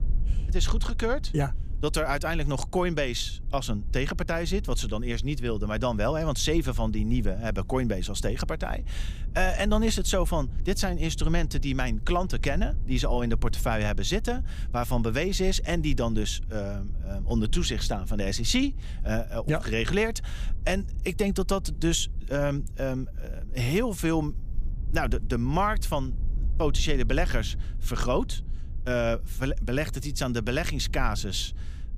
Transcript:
Het is goed gekeurd. Ja. Dat er uiteindelijk nog Coinbase als een tegenpartij zit. Wat ze dan eerst niet wilden, maar dan wel. Hè? Want zeven van die nieuwe hebben Coinbase als tegenpartij. Uh, en dan is het zo van, dit zijn instrumenten die mijn klanten kennen. Die ze al in de portefeuille hebben zitten. Waarvan bewezen is. En die dan dus um, um, onder toezicht staan van de SEC. Uh, of ja. gereguleerd. En ik denk dat dat dus um, um, heel veel. Nou, de, de markt van potentiële beleggers vergroot. Uh, belegt het iets aan de beleggingscasus,